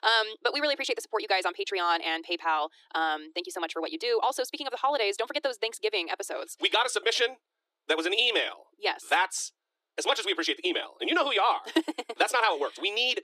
but we really appreciate the support you guys on Patreon and PayPal. Um, thank you so much for what you do. Also, speaking of the holidays, don't forget those Thanksgiving episodes. We got a submission that was an email. Yes. That's As much as we appreciate the email, and you know who you are, that's not how it works. We need